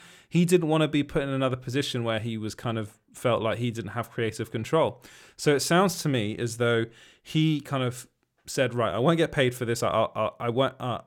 he didn't want to be put in another position where he was kind of felt like he didn't have creative control. So it sounds to me as though he kind of said, Right, I won't get paid for this. I, I, I, I, I, want,